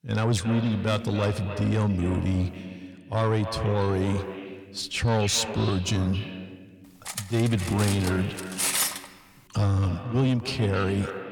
and i was reading about the life of d.l moody r.a torrey charles spurgeon david brainerd um, william carey